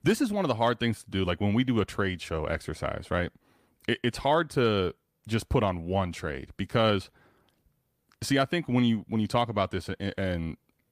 this is one of the hard things to do. Like when we do a trade show exercise, right? It, it's hard to just put on one trade because. See, I think when you when you talk about this and